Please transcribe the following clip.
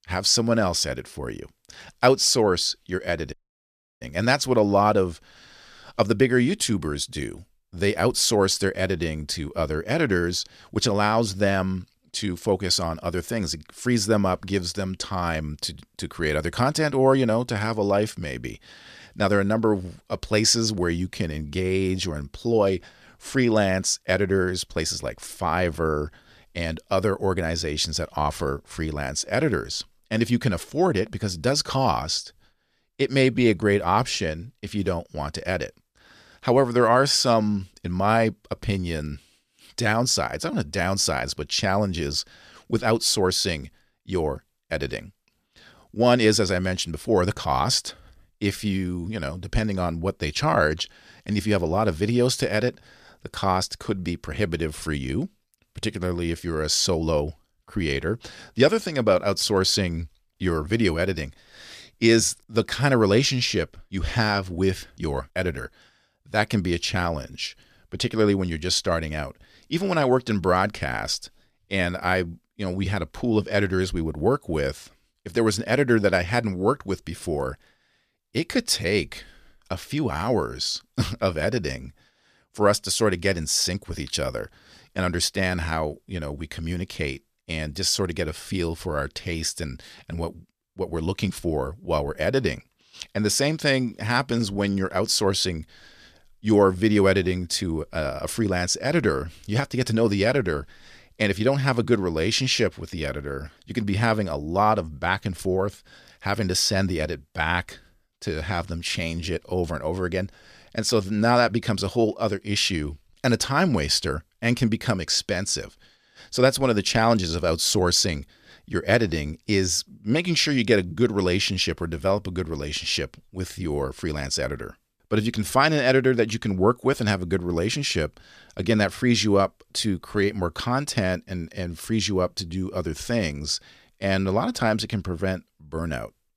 Have someone else edit for you. Outsource your editing, and that's what a lot of of the bigger YouTubers do. They outsource their editing to other editors, which allows them to focus on other things it frees them up gives them time to, to create other content or you know to have a life maybe now there are a number of places where you can engage or employ freelance editors places like fiverr and other organizations that offer freelance editors and if you can afford it because it does cost it may be a great option if you don't want to edit however there are some in my opinion Downsides, I don't know downsides, but challenges with outsourcing your editing. One is, as I mentioned before, the cost. If you, you know, depending on what they charge, and if you have a lot of videos to edit, the cost could be prohibitive for you, particularly if you're a solo creator. The other thing about outsourcing your video editing is the kind of relationship you have with your editor. That can be a challenge particularly when you're just starting out. Even when I worked in broadcast and I, you know, we had a pool of editors we would work with, if there was an editor that I hadn't worked with before, it could take a few hours of editing for us to sort of get in sync with each other and understand how, you know, we communicate and just sort of get a feel for our taste and and what what we're looking for while we're editing. And the same thing happens when you're outsourcing your video editing to a freelance editor you have to get to know the editor and if you don't have a good relationship with the editor you can be having a lot of back and forth having to send the edit back to have them change it over and over again and so now that becomes a whole other issue and a time waster and can become expensive so that's one of the challenges of outsourcing your editing is making sure you get a good relationship or develop a good relationship with your freelance editor but if you can find an editor that you can work with and have a good relationship, again, that frees you up to create more content and, and frees you up to do other things. And a lot of times it can prevent burnout.